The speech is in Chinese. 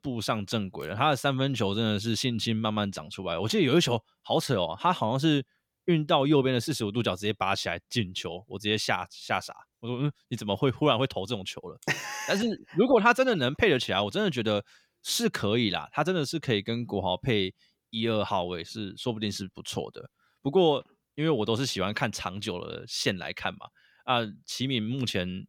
步上正轨了。他的三分球真的是信心慢慢长出来。我记得有一球好扯哦，他好像是运到右边的四十五度角，直接拔起来进球，我直接吓吓傻。我说、嗯、你怎么会忽然会投这种球了？但是如果他真的能配得起来，我真的觉得是可以啦。他真的是可以跟国豪配一二号位，是说不定是不错的。不过因为我都是喜欢看长久的线来看嘛。啊，齐敏目前